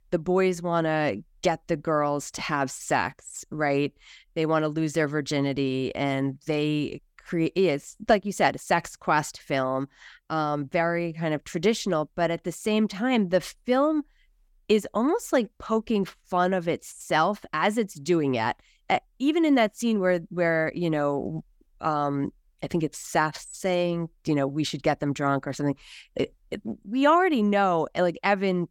the boys wanna get the girls to have sex right they want to lose their virginity and they create it's like you said a sex quest film um very kind of traditional but at the same time the film is almost like poking fun of itself as it's doing it even in that scene where where you know um I think it's Seth saying, you know, we should get them drunk or something. It, it, we already know, like Evan,